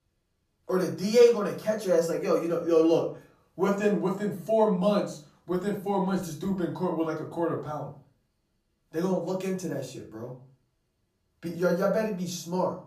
Or the DA gonna catch your ass, like, yo, you know, yo, look. Within within four months, within four months, this dude been court with like a quarter pound. They are gonna look into that shit, bro. Y'all, y'all better be smart.